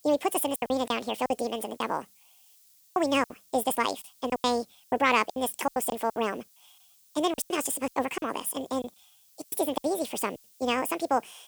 you know, he puts us in this arena down here filled with demons and the devil. All we know is this life and the way we're brought up in this total sinful realm. And then we're somehow just supposed to overcome all this and and it just isn't that easy for some, you know, some people